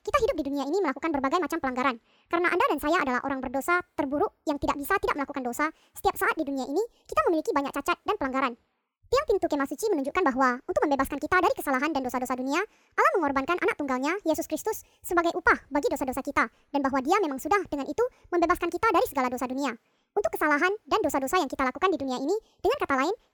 Kita hidup di dunia ini melakukan berbagai macam pelanggaran, karena Anda dan saya adalah orang berdosa terburuk yang tidak bisa tidak melakukan dosa setiap saat di dunia ini kita memiliki banyak cacat dan pelanggaran. Tiang pintu kemah suci menunjukkan bahwa untuk membebaskan kita dari kesalahan dan dosa-dosa dunia, Allah mengorbankan anak tunggalnya, Yesus Kristus, sebagai upah bagi dosa-dosa kita dan bahwa dia memang sudah dengan itu membebaskan kita dari segala dosa dunia. Untuk kesalahan dan dosa-dosa yang kita lakukan di dunia ini, dengan kata lain,